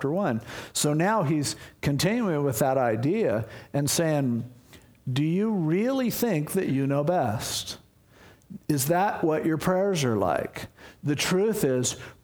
1. So now He's continuing with that idea and saying, Do you really think that you know best? Is that what your prayers are like? The truth is,